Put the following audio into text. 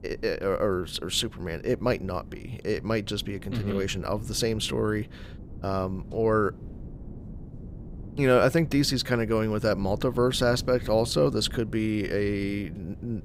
it, it, or or Superman. It might not be. It might just be a continuation mm-hmm. of the same story um, or you know i think dc's kind of going with that multiverse aspect also this could be a